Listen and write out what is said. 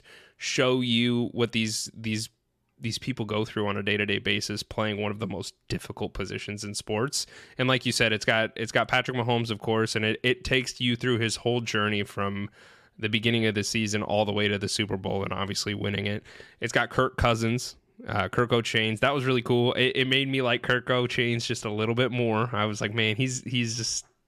show you what these these these people go through on a day-to-day basis playing one of the most difficult positions in sports and like you said it's got it's got Patrick Mahomes of course and it, it takes you through his whole journey from the beginning of the season all the way to the Super Bowl and obviously winning it it's got Kirk Cousins uh, Kirk O'Chain's that was really cool it, it made me like Kirk O'Chain's just a little bit more I was like man he's he's